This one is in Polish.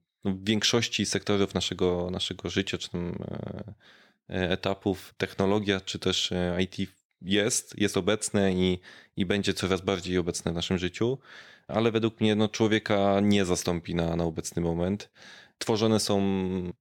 w większości sektorów naszego, naszego życia, czy tam etapów, technologia, czy też IT jest jest obecne i, i będzie coraz bardziej obecne w naszym życiu, ale według mnie, no, człowieka nie zastąpi na, na obecny moment. Tworzone są